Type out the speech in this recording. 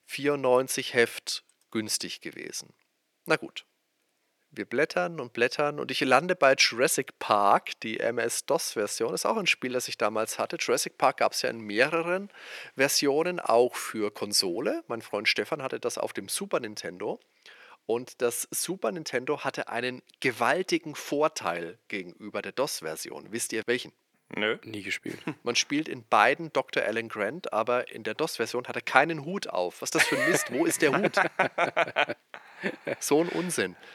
günstig gewesen. Na gut. Wir blättern und blättern und ich lande bei Jurassic Park, die MS DOS-Version, ist auch ein Spiel, das ich damals hatte. Jurassic Park gab es ja in mehreren Versionen, auch für Konsole. Mein Freund Stefan hatte das auf dem Super Nintendo und das Super Nintendo hatte einen gewaltigen Vorteil gegenüber der DOS-Version. Wisst ihr welchen? Nö, nie gespielt. Man spielt in beiden Dr. Alan Grant, aber in der DOS-Version hat er keinen Hut auf. Was ist das für ein Mist, wo ist der Hut? So ein Unsinn.